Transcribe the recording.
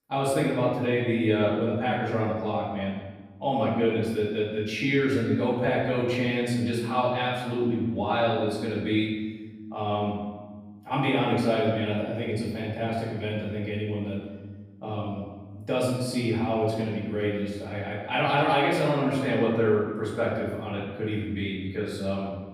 I was thinking about today the uh when the Packers are on the clock, man. Oh my goodness, the the, the cheers and the go pack go chants and just how absolutely wild it's gonna be. Um, I'm beyond excited, man. I, th- I think it's a fantastic event. I think anyone that um doesn't see how it's going to be great it just i I, I, don't, I don't i guess i don't understand what their perspective on it could even be because um,